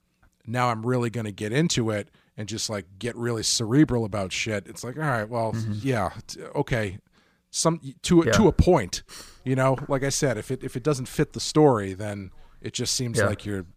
now I'm really going to get into it and just like get really cerebral about shit. It's like, all right, well, mm-hmm. yeah, t- okay, some to yeah. to a point, you know. Like I said, if it if it doesn't fit the story, then it just seems yeah. like you're,